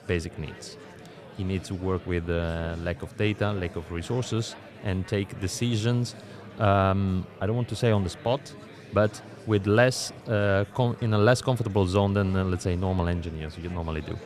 basic needs. He needs to work with uh, lack of data, lack of resources, and take decisions. Um, I don't want to say on the spot, but with less uh, com- in a less comfortable zone than uh, let's say normal engineers you normally do.